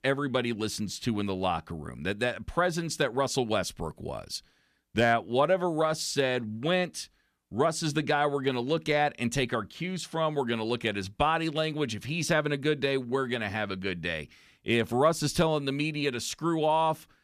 everybody listens to in the locker room. That that presence that Russell Westbrook was. That whatever Russ said went Russ is the guy we're going to look at and take our cues from. We're going to look at his body language. If he's having a good day, we're going to have a good day. If Russ is telling the media to screw off,